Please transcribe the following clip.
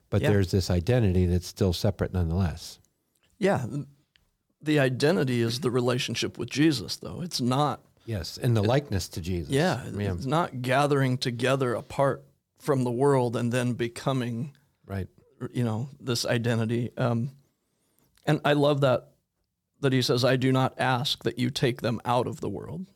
but yeah. there's this identity that's still separate nonetheless. Yeah, the identity is the relationship with Jesus, though it's not. Yes, and the it, likeness to Jesus. Yeah. yeah, it's not gathering together apart from the world and then becoming. Right. You know this identity, um, and I love that. That he says, I do not ask that you take them out of the world.